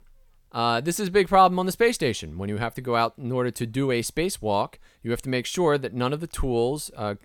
Uh, this is a big problem on the space station. When you have to go out in order to do a spacewalk, you have to make sure that none of the tools